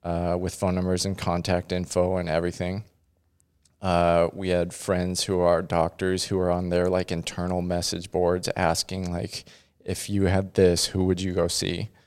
with phone numbers and contact info and everything. Uh, we had friends who are doctors who are on their like internal message boards asking like if you had this, who would you go see?